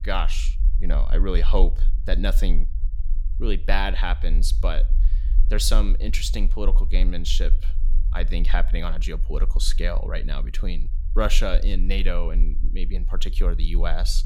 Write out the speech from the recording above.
gosh, you know, I really hope that nothing really bad happens. But there's some interesting political gamemanship, I think, happening on a geopolitical scale right now between Russia and NATO, and maybe in particular the U.S.